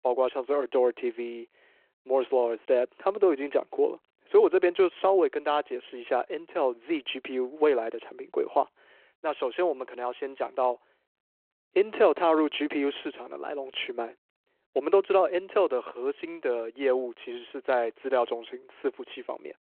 包括像是 Adora TV、Morse Law n s t a d 他们都已经讲过了。所以我这边就稍微跟大家解释一下 Intel Z GPU 未来的产品规划。那首先，我们可能要先讲到。Intel 踏入 GPU 市场的来龙去脉，我们都知道，Intel 的核心的业务其实是在资料中心伺服器方面